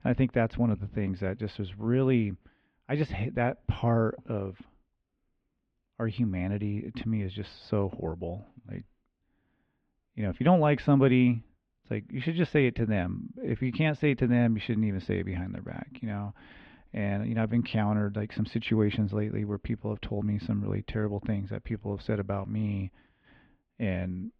And I think that's one of the things that just was really, I just hate that part of our humanity it, to me is just so horrible. Like, you know, if you don't like somebody, it's like you should just say it to them. If you can't say it to them, you shouldn't even say it behind their back, you know? And, you know, I've encountered like some situations lately where people have told me some really terrible things that people have said about me. And